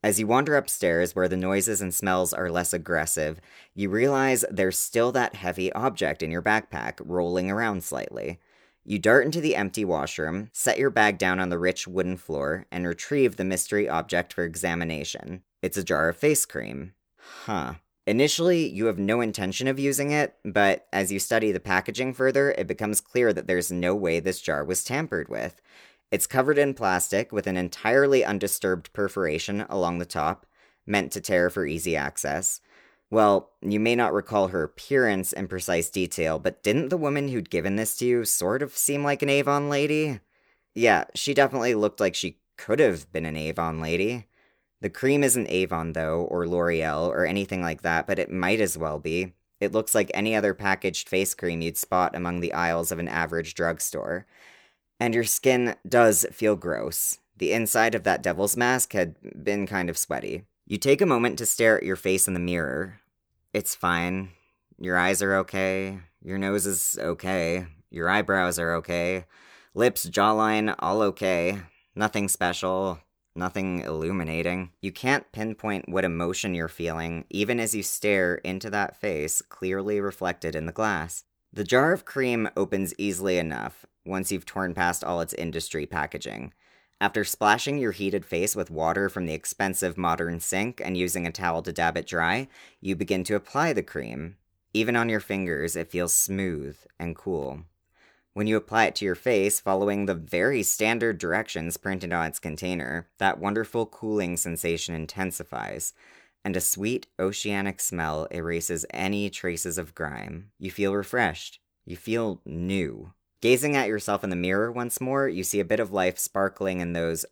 As you wander upstairs, where the noises and smells are less aggressive, you realize there's still that heavy object in your backpack rolling around slightly. You dart into the empty washroom, set your bag down on the rich wooden floor, and retrieve the mystery object for examination. It's a jar of face cream. Huh. Initially, you have no intention of using it, but as you study the packaging further, it becomes clear that there's no way this jar was tampered with. It's covered in plastic with an entirely undisturbed perforation along the top, meant to tear for easy access. Well, you may not recall her appearance in precise detail, but didn't the woman who'd given this to you sort of seem like an Avon lady? Yeah, she definitely looked like she could have been an Avon lady. The cream isn't Avon though, or L'Oreal, or anything like that, but it might as well be. It looks like any other packaged face cream you'd spot among the aisles of an average drugstore. And your skin does feel gross. The inside of that devil's mask had been kind of sweaty. You take a moment to stare at your face in the mirror. It's fine. Your eyes are okay. Your nose is okay. Your eyebrows are okay. Lips, jawline, all okay. Nothing special. Nothing illuminating. You can't pinpoint what emotion you're feeling even as you stare into that face clearly reflected in the glass. The jar of cream opens easily enough once you've torn past all its industry packaging. After splashing your heated face with water from the expensive modern sink and using a towel to dab it dry, you begin to apply the cream. Even on your fingers, it feels smooth and cool. When you apply it to your face, following the very standard directions printed on its container, that wonderful cooling sensation intensifies, and a sweet oceanic smell erases any traces of grime. You feel refreshed. You feel new. Gazing at yourself in the mirror once more, you see a bit of life sparkling in those